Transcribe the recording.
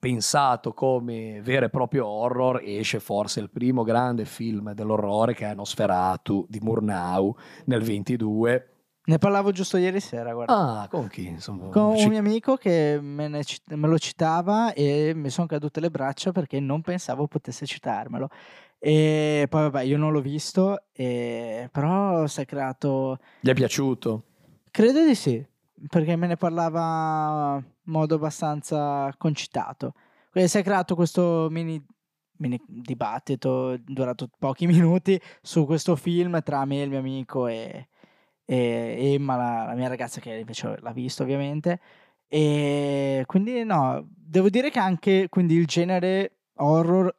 pensato come vero e proprio horror, esce forse il primo grande film dell'orrore che è Nosferatu di Murnau nel 22. Ne parlavo giusto ieri sera, guarda. Ah, con chi? Insomma. Con un mio amico che me, ne, me lo citava e mi sono cadute le braccia perché non pensavo potesse citarmelo. E poi, vabbè, io non l'ho visto, e... però si è creato. Gli è piaciuto? Credo di sì, perché me ne parlava in modo abbastanza concitato. E si è creato questo mini, mini dibattito, durato pochi minuti, su questo film tra me e il mio amico. E... Emma la mia ragazza che invece l'ha visto ovviamente e quindi no devo dire che anche quindi il genere horror